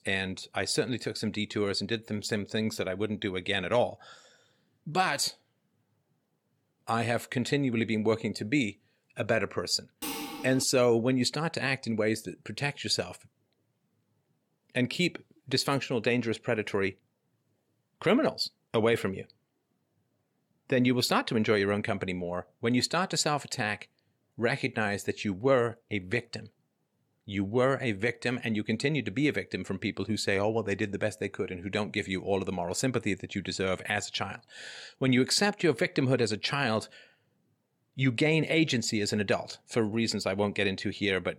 And I certainly took some detours and did some things that I wouldn't do again at all. But I have continually been working to be a better person. And so when you start to act in ways that protect yourself and keep dysfunctional, dangerous, predatory criminals away from you, then you will start to enjoy your own company more. When you start to self attack, recognize that you were a victim. You were a victim and you continue to be a victim from people who say, Oh, well, they did the best they could and who don't give you all of the moral sympathy that you deserve as a child. When you accept your victimhood as a child, you gain agency as an adult for reasons I won't get into here. But,